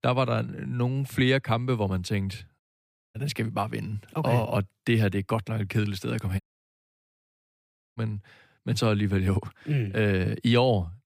der, var der nogle flere kampe, hvor man tænkte her, den skal vi bare vinde. Okay. Og, og det her, det er godt nok et kedeligt sted at komme hen. nogen, men, men så alligevel jo. Mm. Øh, I år,